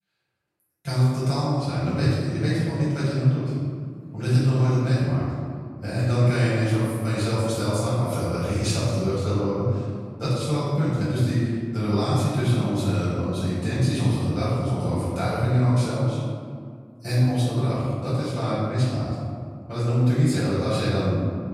kan het totaal anders zijn. Dan weet je, je weet gewoon niet wat je dan doet. Omdat je het nog nooit hebt meegemaakt. Ja, en dan kan je ineens ook van jezelf versteld staan... of heel erg in jezelf teleurgesteld worden... Dat is vooral het punt. Dus die, de relatie tussen onze, onze intenties, onze gedachten, onze overtuigingen ook zelfs. En ons gedrag. Dat is waar het misgaat. Maar dat wil natuurlijk niet zeggen dat als jij dan